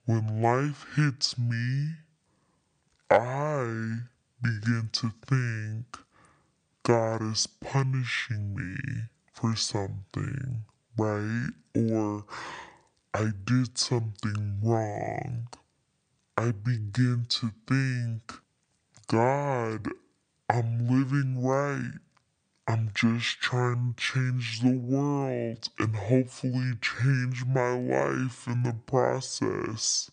when life hits me, I begin to think. God is punishing me for something, right? Or I did something wrong. I begin to think, God, I'm living right. I'm just trying to change the world and hopefully change my life in the process.